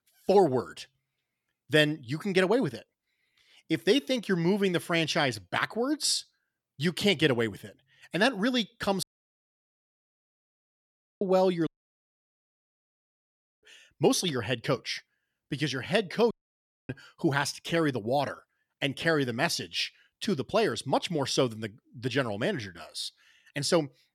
forward then you can get away with it if they think you're moving the franchise backwards you can't get away with it and that really comes well your mostly your head coach because your head coach one who has to carry the water and carry the message to the players much more so than the, the general manager does and so